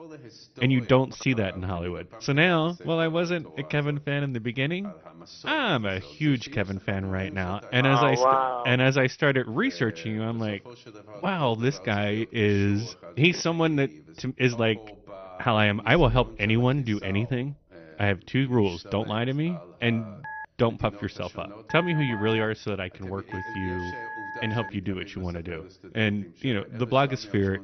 And you don't see that in Hollywood. So now, while I wasn't a Kevin fan in the beginning, I'm a huge Kevin fan right now. And as, oh, I, st- wow. and as I started researching you, I'm like, wow, this guy is, he's someone that to, is like how I am. I will help anyone do anything. I have two rules don't lie to me and don't puff yourself up. Tell me who you really are so that I can work with you and help you do what you want to do. And, you know, the blogosphere.